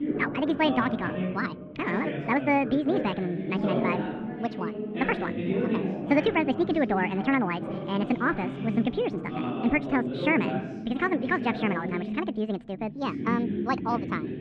No, I think he's playing Donkey Kong. Why? I don't know. That was that was the bee's knees back in 1995. Which one? The first one. Okay. So the two friends they sneak into a door and they turn on the lights, and it's an office with some computers and stuff in it. And Perch tells Sherman because he calls him he calls Jeff Sherman all the time, which is kind of confusing and stupid. Yeah. Um. Like all the time.